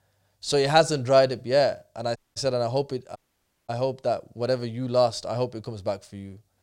So it hasn't dried up yet, and I said, and I hope it. I hope that whatever you lost, I hope it comes back for you.